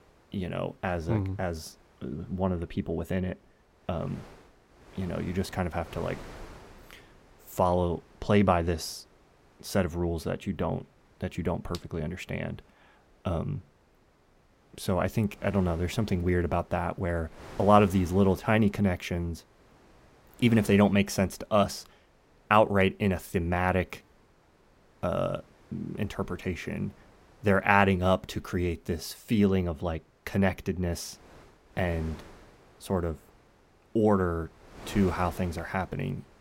you know as mm-hmm. a, as one of the people within it um you know you just kind of have to like follow play by this set of rules that you don't that you don't perfectly understand um so i think i don't know there's something weird about that where a lot of these little tiny connections, even if they don't make sense to us outright in a thematic uh, interpretation, they're adding up to create this feeling of like connectedness and sort of order to how things are happening,